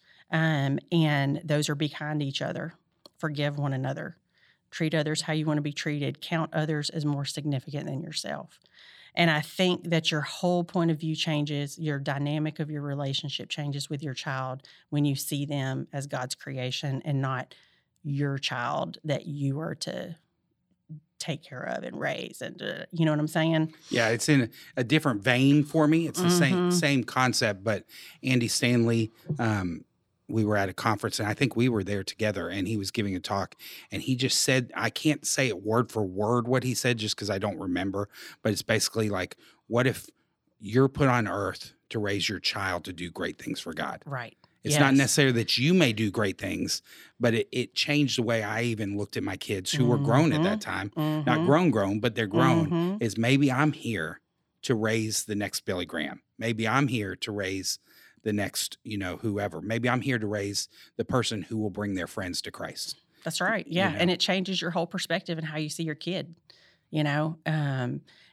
um and those are behind each other Forgive one another, treat others how you want to be treated. Count others as more significant than yourself, and I think that your whole point of view changes, your dynamic of your relationship changes with your child when you see them as God's creation and not your child that you are to take care of and raise. And uh, you know what I'm saying? Yeah, it's in a different vein for me. It's the mm-hmm. same same concept, but Andy Stanley. Um, we were at a conference and i think we were there together and he was giving a talk and he just said i can't say it word for word what he said just because i don't remember but it's basically like what if you're put on earth to raise your child to do great things for god right it's yes. not necessarily that you may do great things but it, it changed the way i even looked at my kids who mm-hmm. were grown at that time mm-hmm. not grown grown but they're grown mm-hmm. is maybe i'm here to raise the next billy graham maybe i'm here to raise the next, you know, whoever. Maybe I'm here to raise the person who will bring their friends to Christ. That's right. Yeah, you know? and it changes your whole perspective and how you see your kid. You know, um,